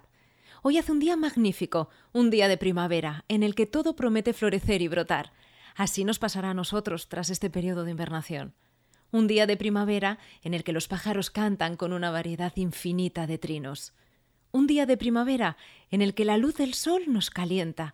Hoy hace un día magnífico, un día de primavera en el que todo promete florecer y brotar. Así nos pasará a nosotros tras este periodo de invernación. Un día de primavera en el que los pájaros cantan con una variedad infinita de trinos. Un día de primavera en el que la luz del sol nos calienta,